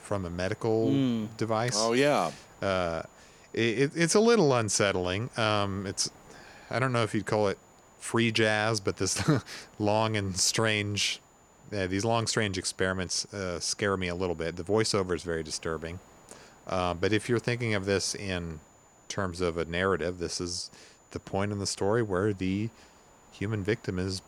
from a medical mm. device. Oh yeah, uh, it, it, it's a little unsettling. Um, It's—I don't know if you'd call it free jazz—but this long and strange, uh, these long strange experiments uh, scare me a little bit. The voiceover is very disturbing. Uh, but if you're thinking of this in terms of a narrative, this is the point in the story where the human victim is